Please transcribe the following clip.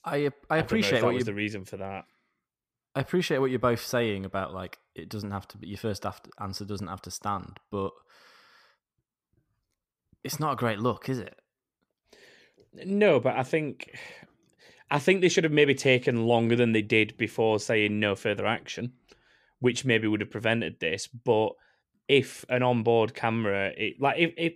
I I, I appreciate that, what was you, the reason for that. I appreciate what you're both saying about like it doesn't have to. be Your first after answer doesn't have to stand, but it's not a great look, is it? No, but I think I think they should have maybe taken longer than they did before saying no further action, which maybe would have prevented this, but. If an onboard camera, it, like if, if